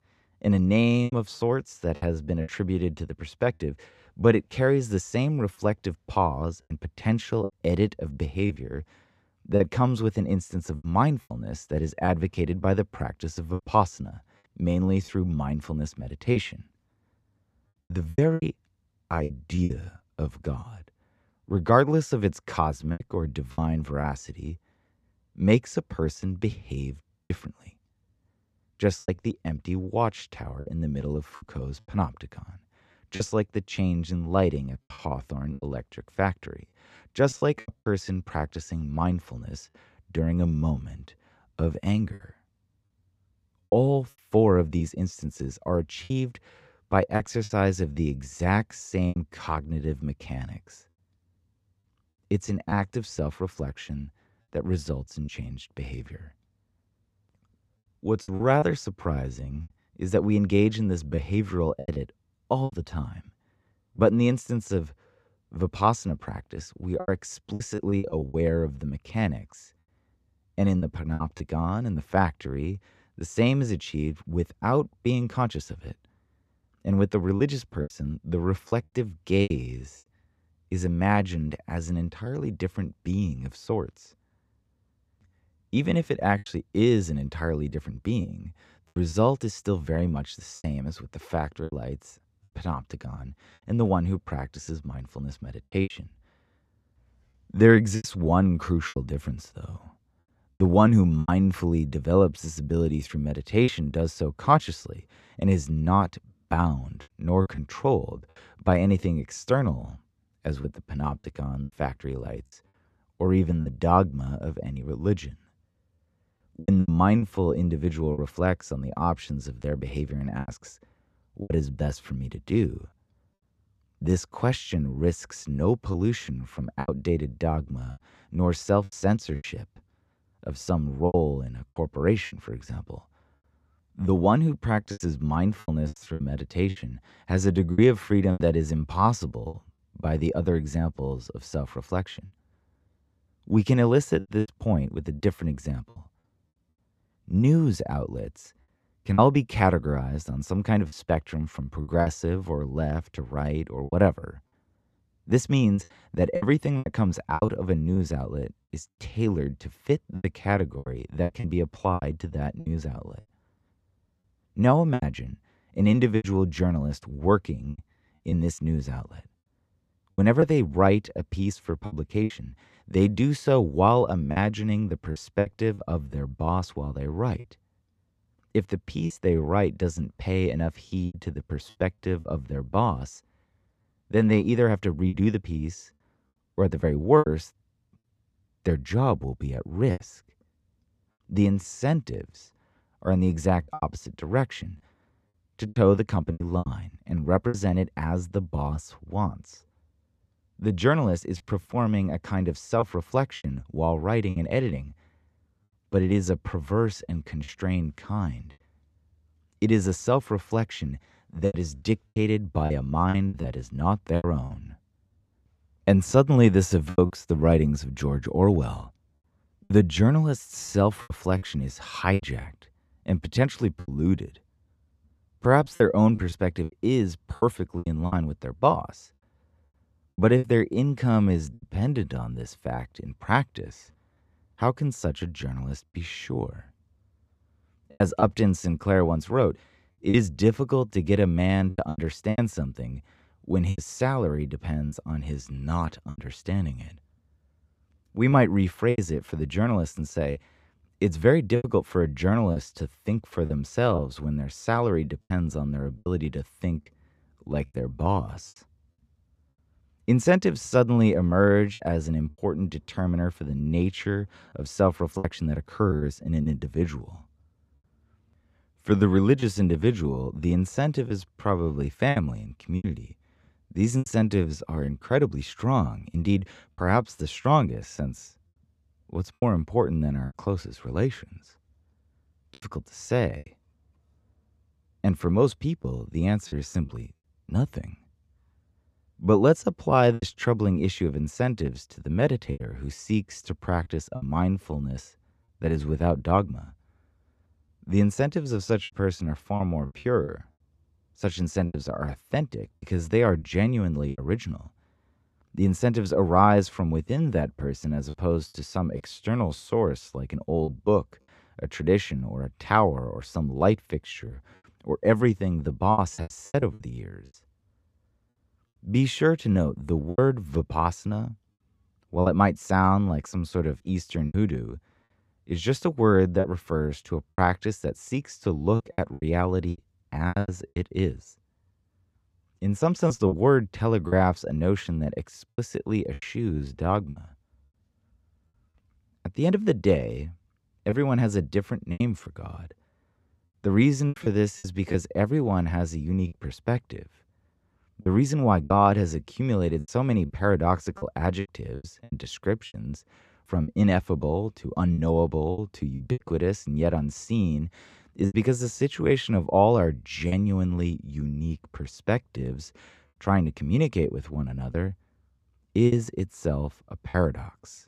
and a name of sorts that has been attributed to the perspective, but it carries the same reflective pause and potential edit of behavior that comes with an instance of mindfulness that is advocated by the practice of vipassana, mainly through mindfulness meditation. The very idea of God regardless of its cosmic or divine veracity, makes a person behave differently. Just like the empty watchtower in the middle of Foucault's Panopticon, just like the change in lighting at the Hawthorne Electric Factory, just like a person practicing mindfulness during a moment of anger. All four of these instances are achieved by exercise of the exact same cognitive mechanics. It's an act of self reflection that results in changed behavior. What's rather surprising is that we engage in this behavioral edit all the time. But in the instance of Vipassana practice, we are explicitly aware of the mechanics. And in the panopticon and the factory, the same is achieved without being conscious of it. And with the religious person, the reflective gaze. Is imagined as an entirely different being of sorts. Even if it actually is an entirely different being, the result is still very much the same as with the factory lights, the panopticon, and the one who practices mindfulness meditation. There exists one crucial difference, though. The one who mindfully develops this ability through meditation does so consciously and is not bound nor controlled by anything external. As with the panopticon, the factory lights, or even the dogma of any religion. When the mindful individual reflects on the options of their behavior and asks, What is best for me to do? This question risks no pollution from outdated dogma nor self censorship of some role in a corporation, for example. The one who practices mindfulness through meditation has a degree of freedom that is impossible. By the other examples of self reflection, we can elicit this point with a different example. News outlets can all be categorized on some kind of spectrum from progressive or left to right or whatever. This means that everything that comes out of a news outlet is tailored to fit the category that can be applied to that news outlet. Now imagine an individual journalist working in this news outlet. Whenever they write a piece for publication, they do so while imagining the perspective of their boss while they write. If the piece they write doesn't pay enough heed to the perspective of their boss, then they either have to redo the piece, or at the very worst, their job will be at risk. The incentives are in the exact opposite direction to toe the company line and represent it as the boss wants. The journalist is performing a kind of self reflection while writing and editing, but it is a perverse and constrained kind. It is a self reflection that is dictated by a mind that is not their own. And suddenly, this evokes the writings of George Orwell. The journalist's self reflection is hijacked and potentially polluted. Perhaps their own perspective is perfectly in line with their boss. But if their income is dependent on this fact in practice, how can such a journalist be sure? As Upton Sinclair once wrote, it is difficult to get a man to understand something when his salary depends on his not understanding it. We might rephrase it for the journalist and say, it's very difficult for a journalist to think for themselves when their salary depends on their ability to think like their boss. Incentives suddenly emerge as an important determiner for the nature of self reflection that occurs in an individual. For the religious individual, the incentive is probably family and community. These incentives are incredibly strong, indeed, perhaps the strongest, since what's more important than our closest relations? Difficult to say. And for most people, the answer is simply nothing. But let's apply this troubling issue of incentives to the meditator who seeks to practice a mindfulness that is without dogma. The incentives of such a person are far more pure. Such incentives are authentic because they are genuinely original. The incentives arise from within that person as opposed to some external source like an old book, a tradition, or a tower, or some light fixture, or everything the boss has said over the years. Be sure to note the word vipassana, while it might sound like some sort of Eastern hoodoo, is just a word that refers to a practice that seeks to look at reality as it is. In some sense, the word telegraphs a notion that explicitly eschews dogma. At the end of the day, everyone has a different name for God. The reason for this is because everyone has a unique perspective. The reason why God has accumulated so many paradoxical adjectives and descriptions, from ineffable to unknowable to ubiquitous and yet unseen, is because the situation of all our genuinely unique perspectives trying to communicate with one another is itself a paradox.